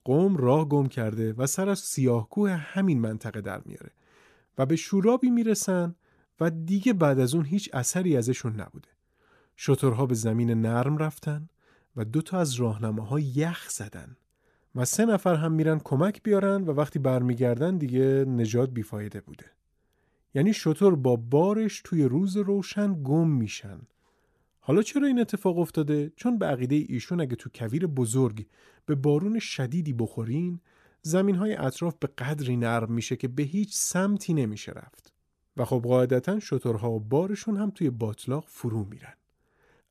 قوم راه گم کرده و سر از سیاه همین منطقه در میاره و به شورابی میرسن و دیگه بعد از اون هیچ اثری ازشون نبوده. شطرها به زمین نرم رفتن و دو تا از راهنماها یخ زدن و سه نفر هم میرن کمک بیارن و وقتی برمیگردن دیگه نجات بیفایده بوده. یعنی شطر با بارش توی روز روشن گم میشن حالا چرا این اتفاق افتاده؟ چون به عقیده ایشون اگه تو کویر بزرگ به بارون شدیدی بخورین زمین های اطراف به قدری نرم میشه که به هیچ سمتی نمیشه رفت و خب قاعدتا شطرها و بارشون هم توی باطلاق فرو میرن